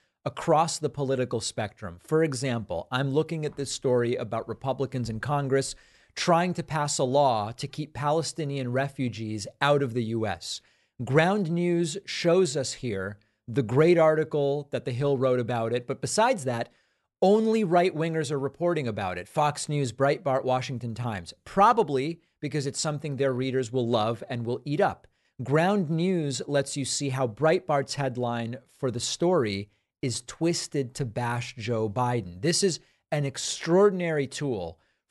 across the political spectrum. For example, I'm looking at this story about Republicans in Congress. Trying to pass a law to keep Palestinian refugees out of the US. Ground News shows us here the great article that The Hill wrote about it. But besides that, only right wingers are reporting about it Fox News, Breitbart, Washington Times, probably because it's something their readers will love and will eat up. Ground News lets you see how Breitbart's headline for the story is twisted to bash Joe Biden. This is an extraordinary tool.